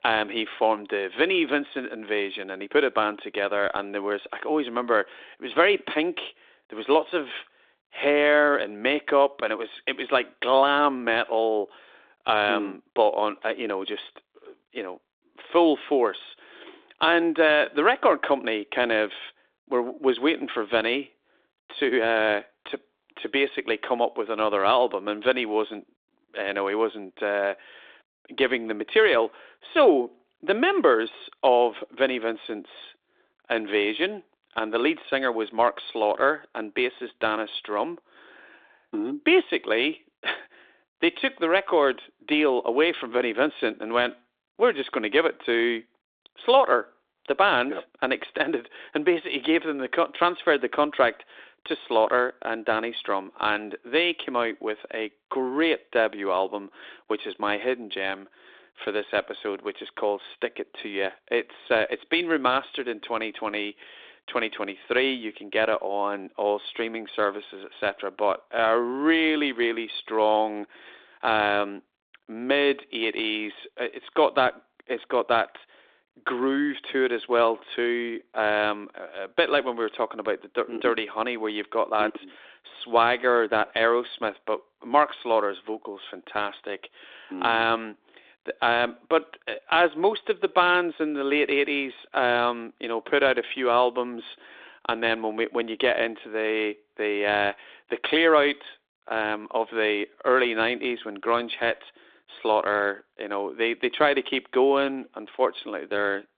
um, he formed the Vinnie Vincent Invasion, and he put a band together. And there was—I always remember—it was very pink. There was lots of hair and makeup, and it was—it was like glam metal, um, hmm. but on uh, you know, just you know, full force. And uh, the record company kind of were, was waiting for Vinnie to uh to to basically come up with another album, and Vinnie wasn't. Uh, no, he wasn't uh, giving the material. So the members of Vinnie Vincent's invasion and the lead singer was Mark Slaughter and bassist Dana Strum. Mm-hmm. Basically, they took the record deal away from Vinnie Vincent and went, "We're just going to give it to Slaughter, the band, yep. and extended and basically gave them the transferred the contract." to Slaughter and Danny Strom, and they came out with a great debut album which is my hidden gem for this episode which is called Stick It To You. It's, uh, it's been remastered in 2020-2023, you can get it on all streaming services etc but a really really strong um, mid-80s, it's got that it's got that Groove to it as well, too. Um, a bit like when we were talking about the D- mm. Dirty Honey, where you've got that mm. swagger, that Aerosmith. But Mark Slaughter's vocals fantastic. Mm. Um, th- um But as most of the bands in the late eighties, um you know, put out a few albums, and then when we, when you get into the the uh, the clear out um, of the early nineties when grunge hit. Slaughter, you know they, they try to keep going. Unfortunately, they